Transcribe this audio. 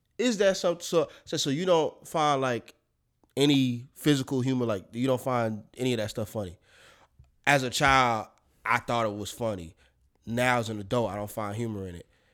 is that something so said, so you don't find like any physical humor like you don't find any of that stuff funny as a child i thought it was funny now as an adult i don't find humor in it